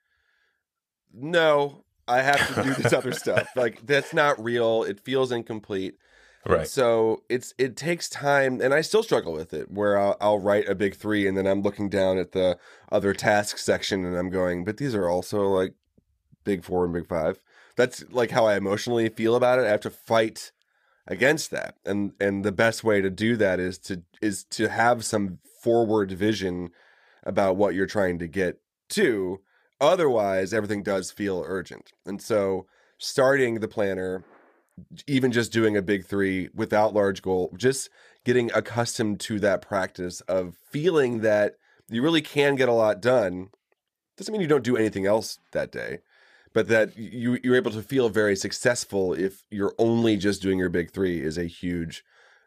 no i have to do this other stuff like that's not real it feels incomplete right and so it's it takes time and i still struggle with it where I'll, I'll write a big three and then i'm looking down at the other task section and i'm going but these are also like big four and big five that's like how i emotionally feel about it i have to fight against that and and the best way to do that is to is to have some forward vision about what you're trying to get to otherwise everything does feel urgent and so starting the planner even just doing a big three without large goal just getting accustomed to that practice of feeling that you really can get a lot done doesn't mean you don't do anything else that day but that you, you're able to feel very successful if you're only just doing your big three is a huge